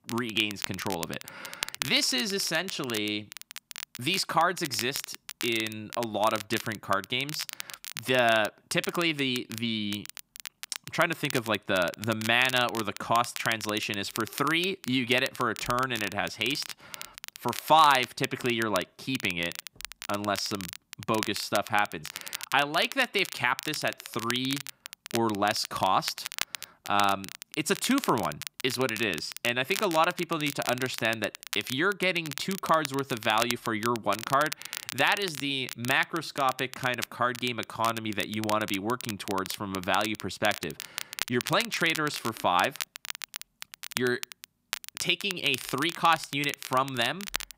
regains control of it. This is essentially these cards exist in a lot of different card games. The typically the the I'm trying to think of like the the mana or the cost translation is for three, you get it for a turn and it has haste. For five, typically you're like keeping it unless some bogus stuff happens. I like that they've capped this at three. Or less cost. Um, it's a two for one, is what it is. And I think a lot of people need to understand that if you're getting two cards worth of value for your one card, that is the macroscopic kind of card game economy that you wanna be working towards from a value perspective. You're playing traders for five, you're taking a three cost unit from them,